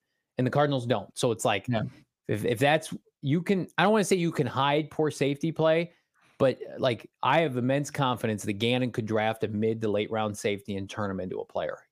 and the cardinals don't so it's like yeah. if, if that's you can I don't want to say you can hide poor safety play but like I have immense confidence that Gannon could draft a mid to late round safety and turn him into a player